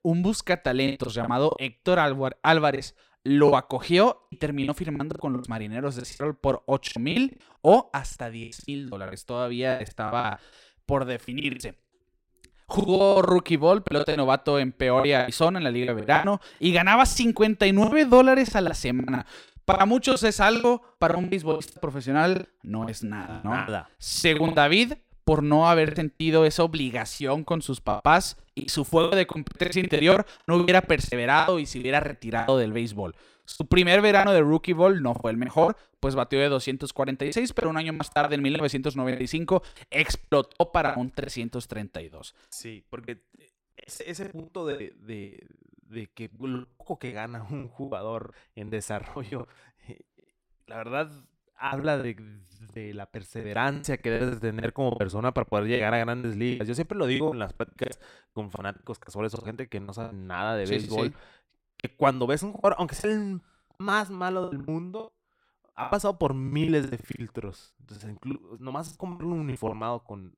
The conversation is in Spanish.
un busca talentos llamado Héctor Álvarez lo acogió y terminó firmando con los marineros de Seattle por 8 mil o hasta 10 mil dólares. Todavía estaba por definirse. Jugó rookie ball, pelota de novato en Peoria, Arizona, en la Liga de Verano y ganaba 59 dólares a la semana. Para muchos es algo, para un beisbolista profesional no es nada, ¿no? Nada. Según David... Por no haber sentido esa obligación con sus papás y su fuego de competencia interior no hubiera perseverado y se hubiera retirado del béisbol. Su primer verano de Rookie Ball no fue el mejor, pues batió de 246, pero un año más tarde, en 1995, explotó para un 332. Sí, porque ese, ese punto de, de. de que lo poco que gana un jugador en desarrollo. La verdad. Habla de, de la perseverancia que debes de tener como persona para poder llegar a grandes ligas. Yo siempre lo digo en las pláticas con fanáticos casuales o gente que no sabe nada de sí, béisbol: sí, sí. que cuando ves un jugador, aunque sea el más malo del mundo, ha pasado por miles de filtros. Entonces, inclu- nomás con verlo uniformado con